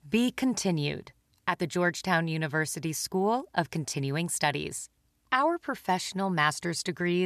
Be continued at the Georgetown University School of Continuing Studies. Our professional master's